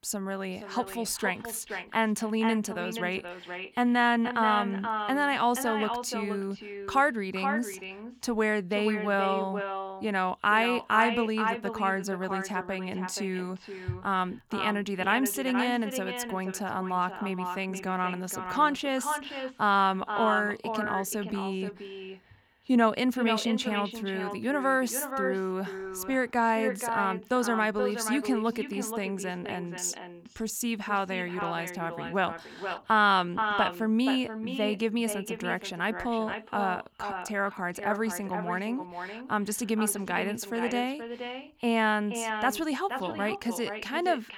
Some really helpful strengths, and to lean into those, right? And then, um, and then I also look to card readings to where they will, you know, I I believe that the cards are really tapping into um, the energy that I'm sitting in, and so it's going to unlock maybe things going on in the subconscious, um, or it can also be. You know, information channeled through the universe, through spirit guides. Um, those are my beliefs. You can look at these things and and perceive how they are utilized, however you will. Um, but for me, they give me a sense of direction. I pull uh, tarot cards every single morning um, just to give me some guidance for the day. And that's really helpful, right? Because it kind of